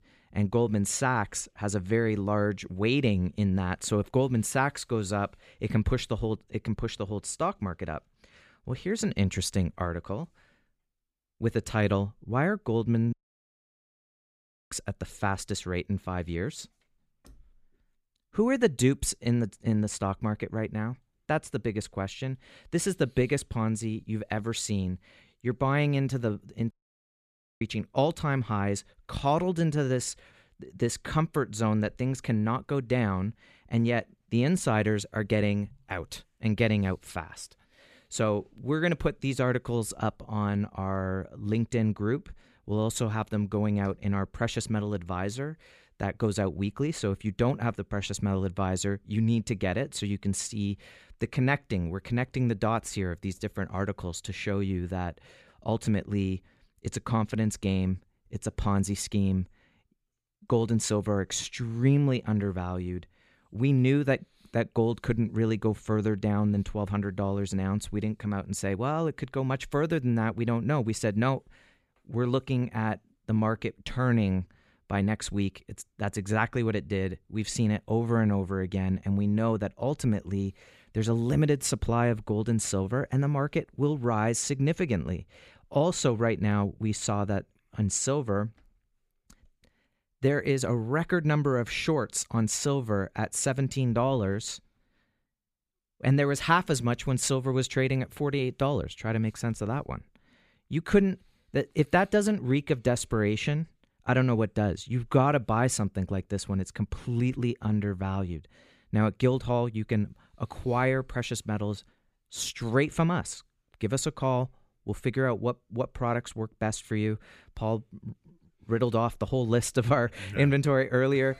and Goldman Sachs has a very large weighting in that so if Goldman Sachs goes up it can push the whole it can push the whole stock market up well here's an interesting article with a title why are goldman stocks at the fastest rate in 5 years who are the dupes in the in the stock market right now that's the biggest question this is the biggest ponzi you've ever seen you're buying into the into reaching all-time highs coddled into this this comfort zone that things cannot go down and yet the insiders are getting out and getting out fast so we're going to put these articles up on our linkedin group we'll also have them going out in our precious metal advisor that goes out weekly so if you don't have the precious metal advisor you need to get it so you can see the connecting we're connecting the dots here of these different articles to show you that ultimately it's a confidence game it's a ponzi scheme gold and silver are extremely undervalued we knew that that gold couldn't really go further down than $1200 an ounce we didn't come out and say well it could go much further than that we don't know we said no we're looking at the market turning by next week. It's, that's exactly what it did. We've seen it over and over again. And we know that ultimately there's a limited supply of gold and silver, and the market will rise significantly. Also, right now, we saw that on silver, there is a record number of shorts on silver at $17. And there was half as much when silver was trading at $48. Try to make sense of that one. You couldn't. If that doesn't reek of desperation, I don't know what does. You've got to buy something like this when it's completely undervalued. Now at Guildhall, you can acquire precious metals straight from us. Give us a call; we'll figure out what what products work best for you. Paul riddled off the whole list of our okay. inventory earlier.